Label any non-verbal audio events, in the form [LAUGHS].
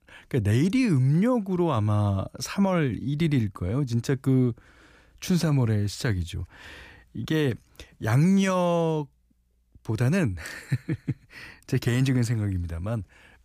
내일이 음력으로 아마 3월1일일 거예요. 진짜 그 춘삼월의 시작이죠. 이게 양력 보다는, [LAUGHS] 제 개인적인 생각입니다만,